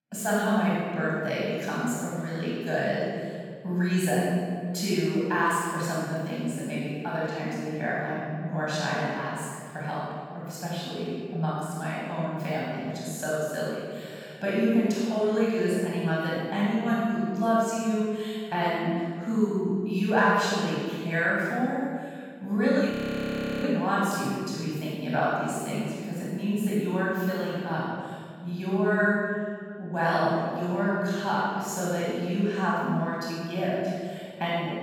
somehow my birthday becomes a really good reason to ask for some of the things that maybe other times of the year I'm more shy to ask for help especially amongst my own family which is so silly. But you can totally do this any month and anyone who loves you and who you actually care for really wants you to be thinking about these things because it means that you're filling up your well, your cup so that you have more to give and